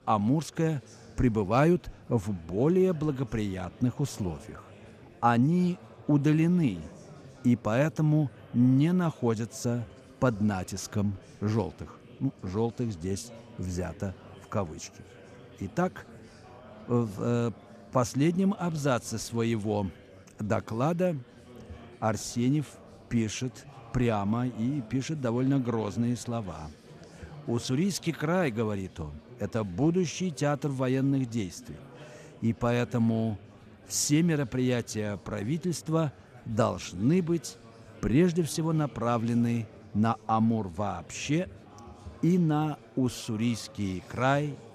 Амурская, пребывают в более благоприятных условиях. Они удалены и поэтому не находятся под натиском желтых. Ну, желтых здесь взято в кавычки. Итак, в последнем абзаце своего доклада Арсеньев пишет прямо и пишет довольно грозные слова. «Уссурийский край, — говорит он, это будущий театр военных действий. И поэтому все мероприятия правительства должны быть прежде всего направлены на Амур вообще и на Уссурийский край